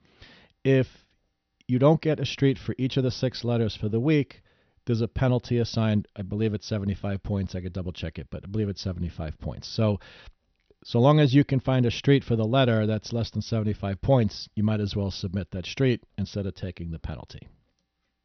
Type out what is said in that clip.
If you don't get a street for each of the six letters for the week, there's a penalty assigned. I believe it's 75 points. I could double check it, but I believe it's 75 points. So, so long as you can find a street for the letter that's less than 75 points, you might as well submit that street instead of taking the penalty.